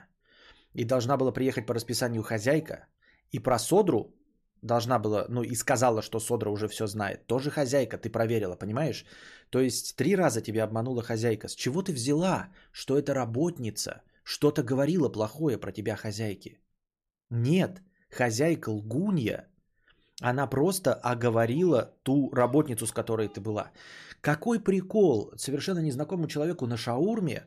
и должна была приехать по расписанию хозяйка, и про Содру должна была, ну и сказала, что Содра уже все знает. Тоже хозяйка, ты проверила, понимаешь? То есть три раза тебя обманула хозяйка. С чего ты взяла, что эта работница что-то говорила плохое про тебя, хозяйки? Нет, хозяйка лгунья. Она просто оговорила ту работницу, с которой ты была. Какой прикол совершенно незнакомому человеку на шаурме